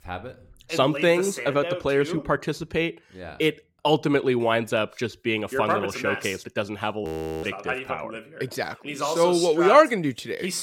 some things about the players who participate it ultimately winds up just being a fun little showcase that doesn't have a predictive power exactly so what we are going to do today